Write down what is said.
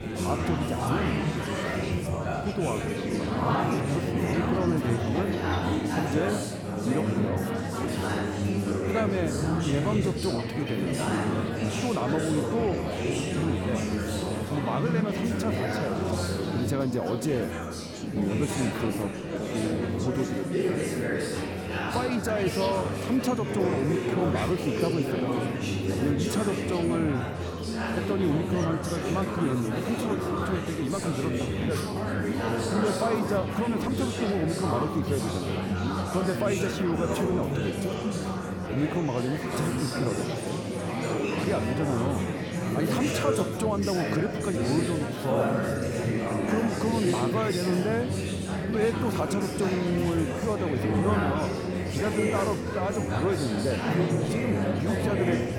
과학적이지 않은 쪽으로 계속 호도하고 이런 것 같은데 아무튼 그렇습니다 오미크론에 대해서는 현재 음. 이렇고요 네. 그다음에 예방 접종 어떻게 되느냐 네. 또 남아공이 또 했는데 네. 뭐막으려면 (3차) (4차) 해야 되죠 네. 근데 제가 이제 어제 음~ (8시) 뉴스에서 보고 보도 드렸는데 파이자에서 (3차) 접종으로 오미크로 막을 수 있다고 했어요 네. 왜냐하면 (2차) 접종을 했더니 오미크론 상체가 요만큼이었는데 3차 접종했던 게 이만큼 늘었다 해가지고 음. 음. 근데 파이자 그러면 3차 접종으로 오미크론 막을 수 있어야 되잖아요 음. 그런데 파이자 CEO가 최근에 어떻게 했죠 음. 오미크론 막으려면 4차 접종 필요하다고 그랬어요 네. 말이 안 되잖아요 네. 아니 3차 접종한다고 그래프까지 보여줘 놓고서 음. 그럼 그러면 막아야 되는데 왜또4차 접종을 필요하다고 해서 그러면 기자들은 따로 따져 물어야 되는데 음. 이제는 미국 기자들에